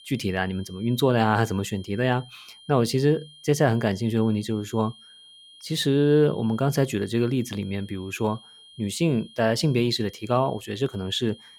具体的啊，你们怎么运作的呀、啊？怎么选题的呀、啊？那我其实接下来很感兴趣的问题就是说，其实我们刚才举的这个例子里面，比如说。女性，大家性别意识的提高，我觉得这可能是